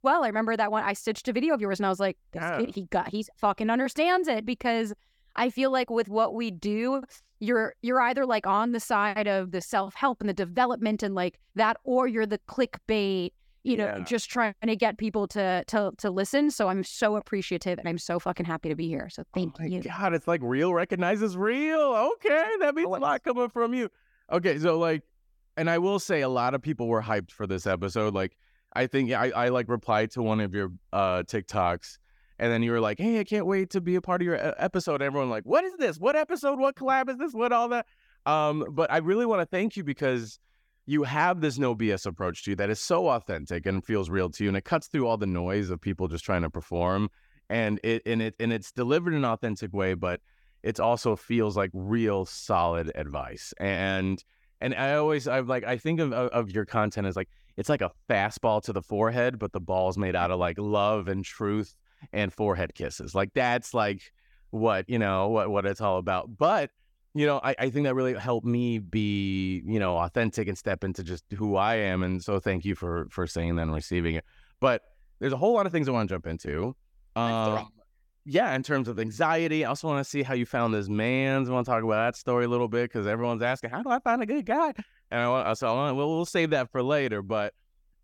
well. I remember that one. I stitched a video of yours, and I was like, this yeah. kid, he got, he's fucking understands it because I feel like with what we do, you're you're either like on the side of the self help and the development and like that, or you're the clickbait. You know, yeah. just trying to get people to to to listen. So I'm so appreciative, and I'm so fucking happy to be here. So thank oh my you. God, it's like real recognizes real. Okay, that means nice. a lot coming from you. Okay, so like, and I will say, a lot of people were hyped for this episode. Like, I think I, I like replied to one of your uh, TikToks, and then you were like, "Hey, I can't wait to be a part of your e- episode." Everyone like, what is this? What episode? What collab is this? What all that? Um, but I really want to thank you because. You have this no BS approach to you that is so authentic and feels real to you, and it cuts through all the noise of people just trying to perform, and it and it and it's delivered in an authentic way. But it also feels like real solid advice. And and I always I've like I think of of your content as like it's like a fastball to the forehead, but the ball's made out of like love and truth and forehead kisses. Like that's like what you know what what it's all about. But you know I, I think that really helped me be you know authentic and step into just who i am and so thank you for for saying that and receiving it but there's a whole lot of things i want to jump into um, yeah in terms of anxiety i also want to see how you found this man. i want to talk about that story a little bit because everyone's asking how do i find a good guy and i said so well we'll save that for later but